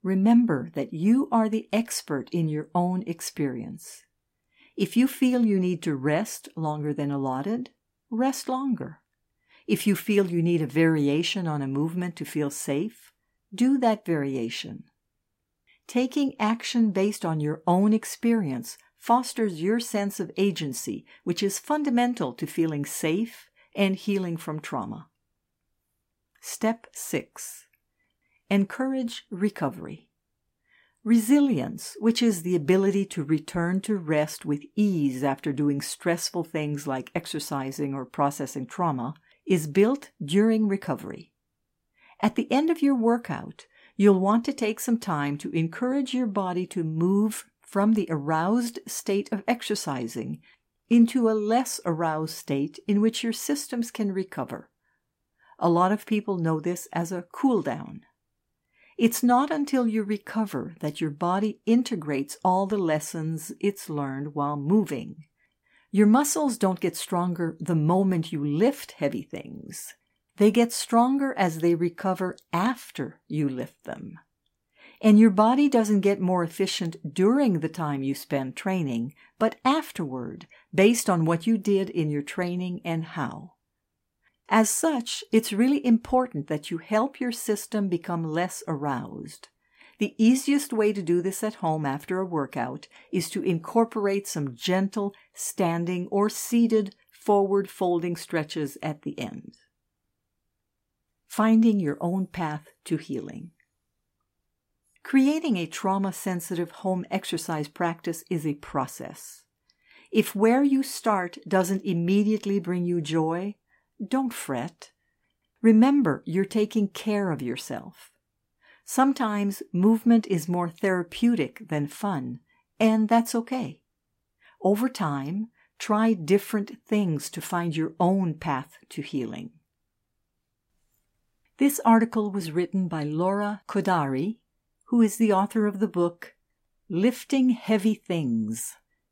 remember that you are the expert in your own experience. If you feel you need to rest longer than allotted, rest longer. If you feel you need a variation on a movement to feel safe, do that variation. Taking action based on your own experience fosters your sense of agency, which is fundamental to feeling safe and healing from trauma. Step six: Encourage recovery. Resilience, which is the ability to return to rest with ease after doing stressful things like exercising or processing trauma, is built during recovery. At the end of your workout, you'll want to take some time to encourage your body to move from the aroused state of exercising into a less aroused state in which your systems can recover. A lot of people know this as a cool down. It's not until you recover that your body integrates all the lessons it's learned while moving. Your muscles don't get stronger the moment you lift heavy things. They get stronger as they recover after you lift them. And your body doesn't get more efficient during the time you spend training, but afterward, based on what you did in your training and how. As such, it's really important that you help your system become less aroused. The easiest way to do this at home after a workout is to incorporate some gentle standing or seated forward folding stretches at the end. Finding your own path to healing. Creating a trauma sensitive home exercise practice is a process. If where you start doesn't immediately bring you joy, don't fret. Remember, you're taking care of yourself. Sometimes movement is more therapeutic than fun, and that's okay. Over time, try different things to find your own path to healing. This article was written by Laura Kodari, who is the author of the book Lifting Heavy Things